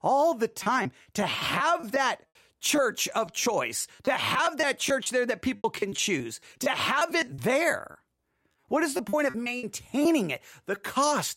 all the time to have that church of choice, to have that church there that people can choose, to have it there. what is the point of maintaining it? the